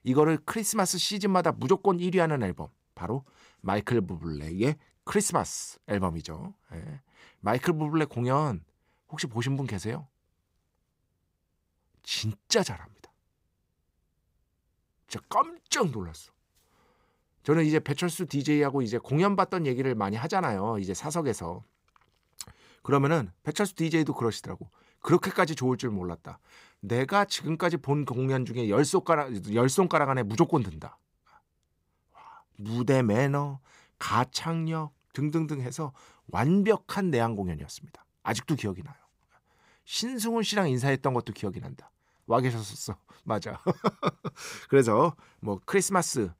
이거를 크리스마스 시즌마다 무조건 1위하는 앨범. 바로 마이클 부블레의 크리스마스 앨범이죠. 네. 마이클 부블레 공연 혹시 보신 분 계세요? 진짜 잘합니다. 진짜 깜짝 놀랐어. 저는 이제 배철수 DJ하고 이제 공연 봤던 얘기를 많이 하잖아요. 이제 사석에서. 그러면은 배철수 DJ도 그러시더라고. 그렇게까지 좋을 줄 몰랐다. 내가 지금까지 본 공연 중에 열 손가락, 열 손가락 안에 무조건 든다. 와, 무대 매너, 가창력 등등등 해서 완벽한 내한 공연이었습니다. 아직도 기억이 나요. 신승훈 씨랑 인사했던 것도 기억이 난다. 와 계셨었어. 맞아. 그래서 뭐 크리스마스